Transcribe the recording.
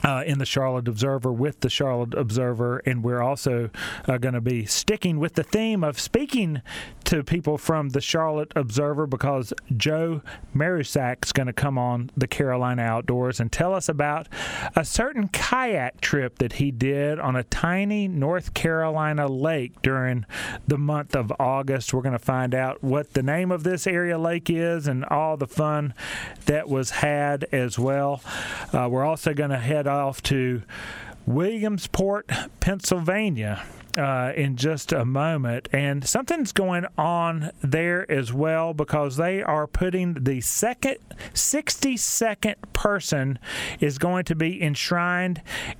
uh, in the charlotte observer with the charlotte observer and we're also uh, going to be sticking with the theme of speaking to people from the charlotte observer because joe marusak going to come on the carolina outdoors and tell us about a certain kayak trip that he did on a tiny north carolina lake during the month of august we're going to find out what the name of this area lake is and all the fun that was had as well uh, we're also going to head off to williamsport pennsylvania uh, in just a moment and something's going on there as well because they are putting the second 60 second person is going to be enshrined